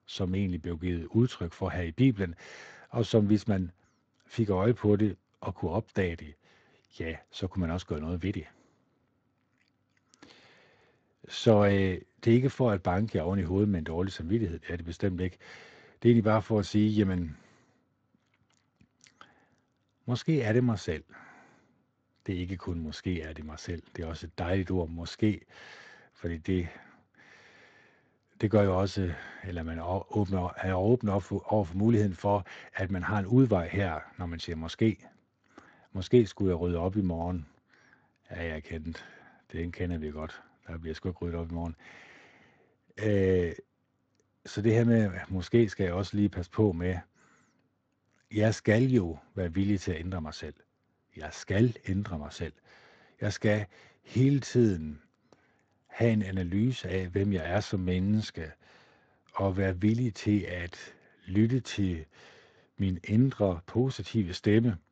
som egentlig blev givet udtryk for her i Bibelen, og som hvis man fik øje på det og kunne opdage det, ja, så kunne man også gøre noget ved det. Så øh, det er ikke for at banke jer oven i hovedet med en dårlig samvittighed. Ja, det er det bestemt ikke. Det er egentlig bare for at sige, jamen, måske er det mig selv. Det er ikke kun måske er det mig selv. Det er også et dejligt ord, måske. Fordi det, det gør jo også, eller man åbner, er altså åbner op over for muligheden for, at man har en udvej her, når man siger måske. Måske skulle jeg rydde op i morgen. Ja, jeg kendt. Det kender vi godt. Jeg bliver sgu ikke op i morgen. Øh, så det her med, måske skal jeg også lige passe på med, jeg skal jo være villig til at ændre mig selv. Jeg skal ændre mig selv. Jeg skal hele tiden have en analyse af, hvem jeg er som menneske, og være villig til at lytte til min indre positive stemme,